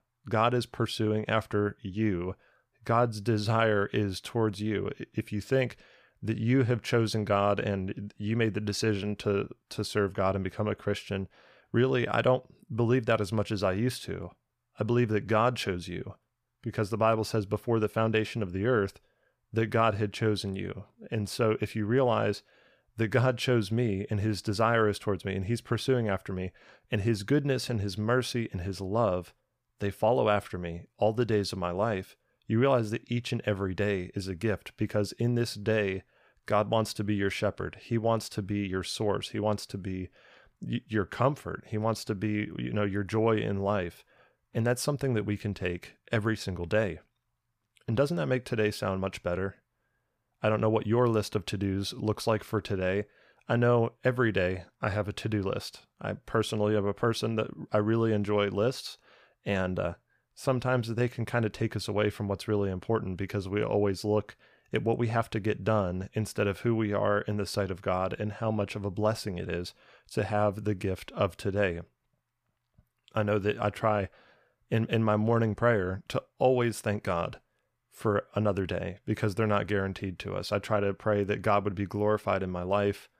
God is pursuing after you. God's desire is towards you. If you think that you have chosen God and you made the decision to, to serve God and become a Christian, really, I don't believe that as much as I used to. I believe that God chose you because the Bible says before the foundation of the earth that God had chosen you. And so if you realize that God chose me and his desire is towards me and he's pursuing after me and his goodness and his mercy and his love, they follow after me all the days of my life. You realize that each and every day is a gift because in this day, God wants to be your shepherd. He wants to be your source. He wants to be y- your comfort. He wants to be, you know, your joy in life. And that's something that we can take every single day. And doesn't that make today sound much better? I don't know what your list of to dos looks like for today. I know every day I have a to do list. I personally have a person that I really enjoy lists. And, uh, sometimes they can kind of take us away from what's really important because we always look at what we have to get done instead of who we are in the sight of God and how much of a blessing it is to have the gift of today i know that i try in in my morning prayer to always thank god for another day because they're not guaranteed to us i try to pray that god would be glorified in my life